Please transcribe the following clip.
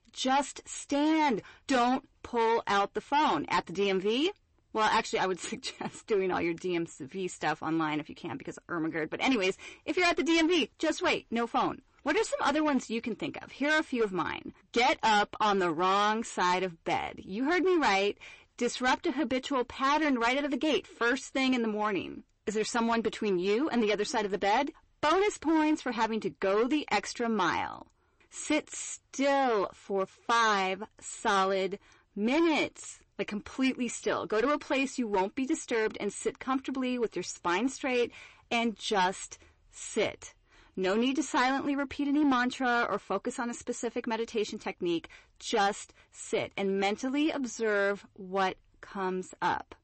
just stand don't pull out the phone at the dmv well, actually I would suggest doing all your DMV stuff online if you can because of Ermagerd. But anyways, if you're at the DMV, just wait, no phone. What are some other ones you can think of? Here are a few of mine. Get up on the wrong side of bed. You heard me right. Disrupt a habitual pattern right out of the gate, first thing in the morning. Is there someone between you and the other side of the bed? Bonus points for having to go the extra mile. Sit still for 5 solid minutes. Like completely still. Go to a place you won't be disturbed and sit comfortably with your spine straight and just sit. No need to silently repeat any mantra or focus on a specific meditation technique. Just sit and mentally observe what. Comes up.